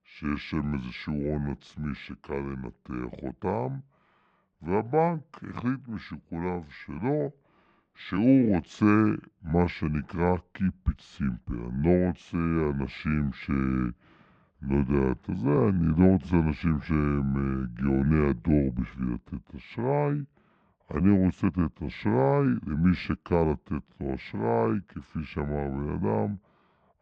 שיש להן איזשהו שיעור הון עצמי שקל לנתח אותן, והבנק החליט משיקוליו שלו, שהוא רוצה מה שנקרא Keep it simple, אני לא רוצה אנשים ש... אני לא יודע את זה, אני לא רוצה אנשים שהם גאוני הדור בשביל לתת אשראי, אני רוצה לתת אשראי למי שקל לתת לו אשראי, כפי שאמר בן אדם,